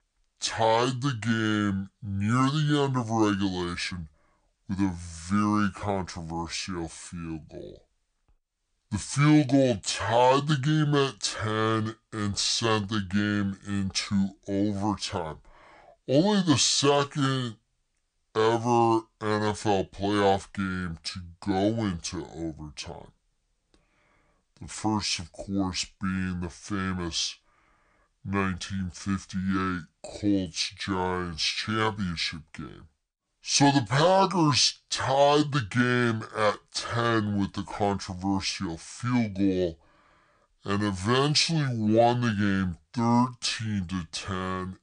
tied the game near the end of regulation with a very controversial field goal. The field goal tied the game at 10 and sent the game into overtime. Only the second ever NFL playoff game to go into overtime. The first, of course, being the famous 1958 Colts Giants Championship game. So the Packers tied the game at 10 with the controversial field goal and eventually won the game 13 to 10